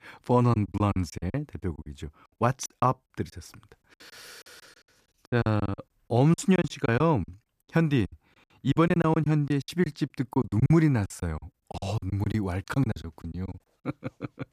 포넌 블런즈의 대표곡이죠 What's Up 들으셨습니다 자, 엄순현씨가요 현디 이번에 나온 현디의 11집 듣고 눈물이 났어요 어, 눈물이 왈칵 나졌군요